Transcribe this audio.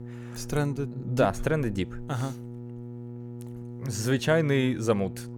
Стрендеп, да, Ага. Звичайний замут.